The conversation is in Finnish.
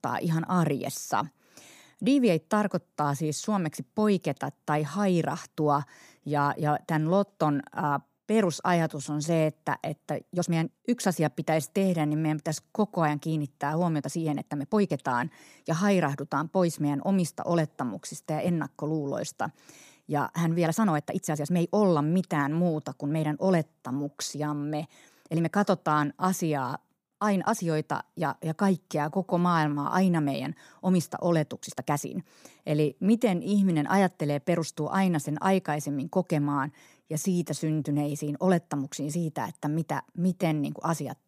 ihan arjessa – Divi tarkoittaa siis suomeksi poiketa tai hairahtua. ja, ja Tämän lotton ä, perusajatus on se, että, että jos meidän yksi asia pitäisi tehdä, niin meidän pitäisi koko ajan kiinnittää huomiota siihen, että me poiketaan ja hairahdutaan pois meidän omista olettamuksista ja ennakkoluuloista. Ja hän vielä sanoi, että itse asiassa me ei olla mitään muuta kuin meidän olettamuksiamme. Eli me katsotaan asiaa, aina asioita ja, ja kaikkea koko maailmaa aina meidän omista oletuksista käsin. Eli miten ihminen ajattelee perustuu aina sen aikaisemmin kokemaan ja siitä syntyneisiin olettamuksiin siitä, että mitä, miten niin asiat